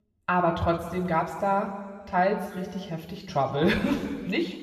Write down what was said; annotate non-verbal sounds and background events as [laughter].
Aber trotzdem gab es da teils richtig heftig Trouble. [laughs] nicht